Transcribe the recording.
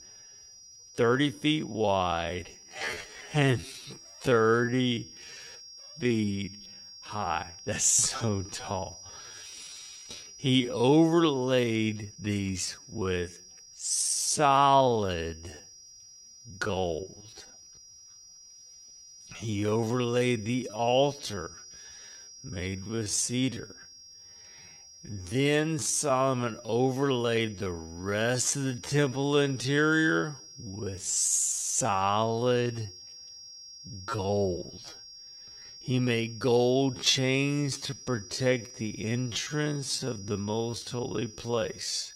30 feet wide, and 30 feet high. That's so tall. He overlaid these with solid gold. He overlaid the altar made with cedar. Then Solomon overlaid the rest of the temple interior with solid gold. He made gold chains to protect the entrance of the most holy place.